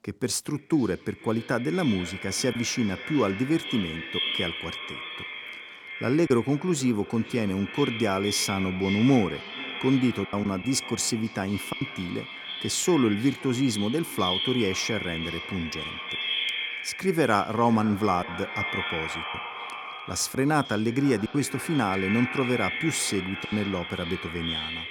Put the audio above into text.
che per struttura e per qualità della musica si avvicina più al divertimento che al quartetto. L'allegro conclusivo contiene un cordiale e sano buon umore, condito da una discorsività infantile che solo il virtuosismo del flauto riesce a rendere pungente. Scriverà Roman Vlad a proposito. La sfrenata allegria di questo finale non troverà più seguito nell'opera beethoveniana.